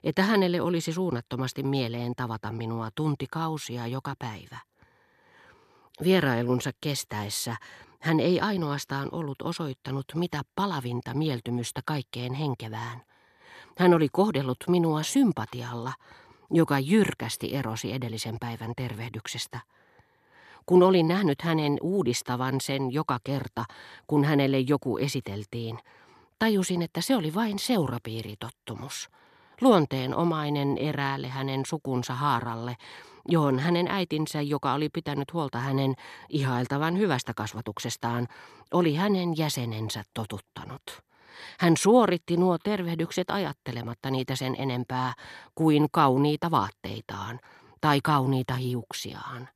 että hänelle olisi suunnattomasti mieleen tavata minua tuntikausia joka päivä. Vierailunsa kestäessä hän ei ainoastaan ollut osoittanut mitä palavinta mieltymystä kaikkeen henkevään. Hän oli kohdellut minua sympatialla, joka jyrkästi erosi edellisen päivän tervehdyksestä. Kun olin nähnyt hänen uudistavan sen joka kerta, kun hänelle joku esiteltiin, tajusin, että se oli vain seurapiiritottumus. Luonteenomainen eräälle hänen sukunsa haaralle, johon hänen äitinsä, joka oli pitänyt huolta hänen ihailtavan hyvästä kasvatuksestaan, oli hänen jäsenensä totuttanut. Hän suoritti nuo tervehdykset ajattelematta niitä sen enempää kuin kauniita vaatteitaan tai kauniita hiuksiaan.